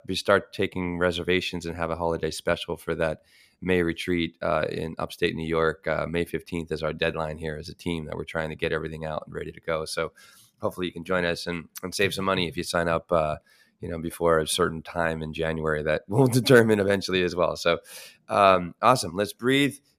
we start taking reservations and have a holiday special for that May retreat uh, in upstate New York. Uh, May fifteenth is our deadline here as a team that we're trying to get everything out and ready to go. So. Hopefully you can join us and, and save some money if you sign up, uh, you know, before a certain time in January that we'll determine eventually as well. So um, awesome. Let's breathe